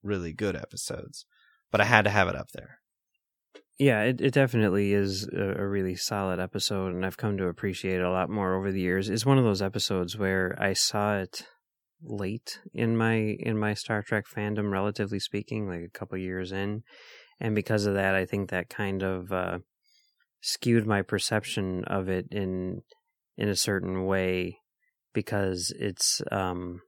really good episodes but i had to have it up there yeah it, it definitely is a really solid episode and i've come to appreciate it a lot more over the years it's one of those episodes where i saw it late in my in my star trek fandom relatively speaking like a couple of years in and because of that i think that kind of uh, skewed my perception of it in in a certain way because it's um